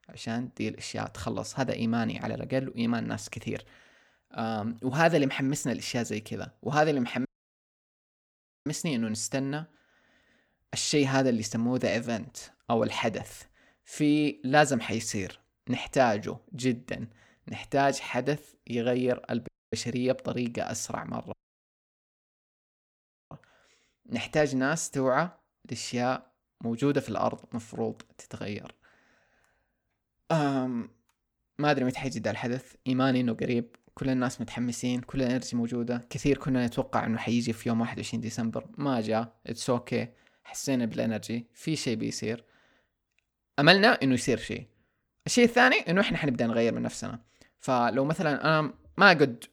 عشان دي الاشياء تخلص هذا ايماني على الاقل وايمان ناس كثير Uh, وهذا اللي محمسنا الاشياء زي كذا وهذا اللي محمسني انه نستنى الشيء هذا اللي يسموه ذا ايفنت او الحدث في لازم حيصير نحتاجه جدا نحتاج حدث يغير البشريه بطريقه اسرع مره نحتاج ناس توعى الاشياء موجوده في الارض مفروض تتغير uh, ما ادري متى حيجي الحدث ايماني انه قريب كل الناس متحمسين كل الإنرجي موجودة كثير كنا نتوقع انه حيجي حي في يوم واحد ديسمبر ما جاء اتس اوكي okay. حسينا بالإنرجي في شي بيصير أملنا انه يصير شي الشي الثاني انه احنا حنبدأ نغير من نفسنا فلو مثلا انا ما قد